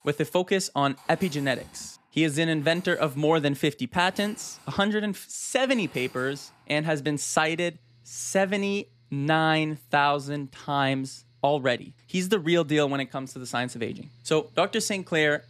with a focus on epigenetics. He is an inventor of more than 50 patents, 170 papers, and has been cited 79,000 times already. He's the real deal when it comes to the science of aging. So Dr. St. Clair